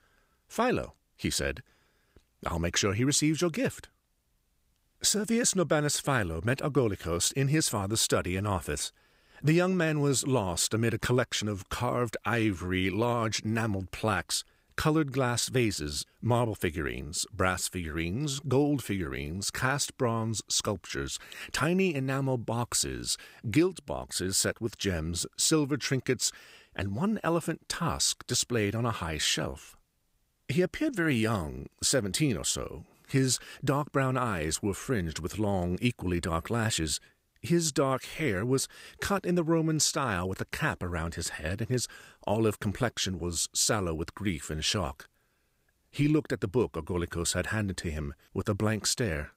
philo he said i'll make sure he receives your gift servius nobanus philo met agolicrost in his father's study and office the young man was lost amid a collection of carved ivory large enameled plaques Coloured glass vases, marble figurines, brass figurines, gold figurines, cast bronze sculptures, tiny enamel boxes, gilt boxes set with gems, silver trinkets, and one elephant tusk displayed on a high shelf. He appeared very young, seventeen or so. His dark brown eyes were fringed with long, equally dark lashes. His dark hair was cut in the Roman style with a cap around his head, and his olive complexion was sallow with grief and shock. He looked at the book Agolikos had handed to him with a blank stare.